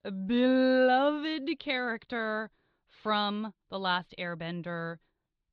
beloved character from The Last Airbender!